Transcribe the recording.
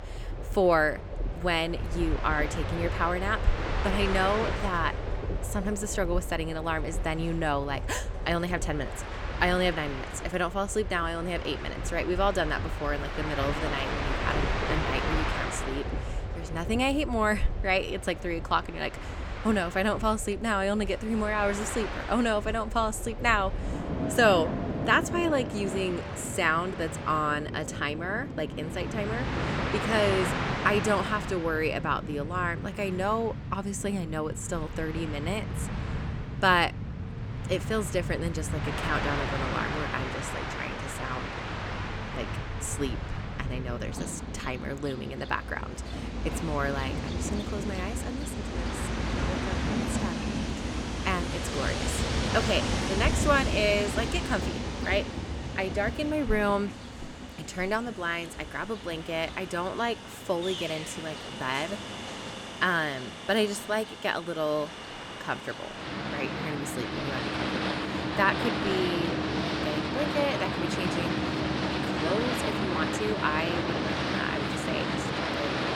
for when you are taking your power nap. But I know that sometimes the struggle with setting an alarm is then you know, like, I only have 10 minutes. I only have nine minutes. If I don't fall asleep now, I only have eight minutes, right? We've all done that before in like the middle of the night when you've had a, a night where you can't sleep. There's nothing I hate more, right? It's like three o'clock and you're like, oh no, if I don't fall asleep now, I only get three more hours of sleep. Or oh no, if I don't fall asleep now. So that's why I like using sound that's on a timer, like insight timer, because I don't have to worry about the alarm. Like I know, obviously, I know it's still 30 minutes, but. It feels different than just like a countdown of an alarm where I'm just like trying to sound like sleep and I know there's this timer looming in the background. It's more like I'm just going to close my eyes and listen to this and then I'll wake up when it's done. And it's glorious. Okay, the next one is like get comfy, right? I darken my room, I turn down the blinds, I grab a blanket. I don't like fully get into like bed. Um, but I just like get a little comfortable right you're going to be sleeping you want to be comfortable that could be you know getting a blanket that could be changing clothes if you want to i wouldn't recommend that i would just say just go